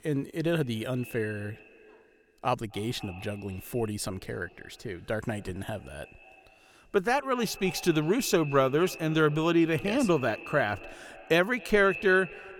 and it had the unfair obligation of juggling 40 some characters too dark knight didn't have that but that really speaks to the russo brothers and their ability to yes. handle that craft every character